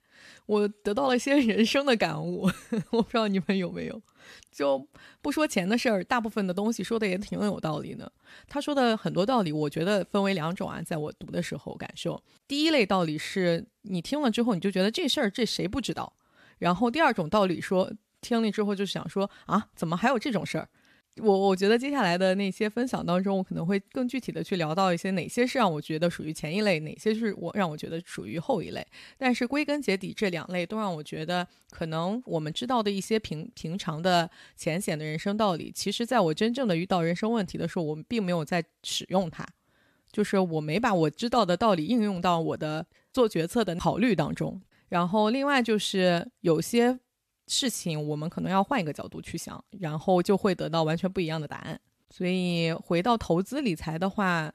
，我得到了一些人生的感悟，呵呵我不知道你们有没有，就不说钱的事儿，大部分的东西说的也挺有道理呢。他说的很多道理，我觉得分为两种啊，在我读的时候感受，第一类道理是你听了之后你就觉得这事儿这谁不知道，然后第二种道理说听了之后就想说啊怎么还有这种事儿。我我觉得接下来的那些分享当中，我可能会更具体的去聊到一些哪些是让我觉得属于前一类，哪些是我让我觉得属于后一类。但是归根结底，这两类都让我觉得，可能我们知道的一些平平常的浅显的人生道理，其实在我真正的遇到人生问题的时候，我们并没有在使用它，就是我没把我知道的道理应用到我的做决策的考虑当中。然后另外就是有些。事情我们可能要换一个角度去想，然后就会得到完全不一样的答案。所以回到投资理财的话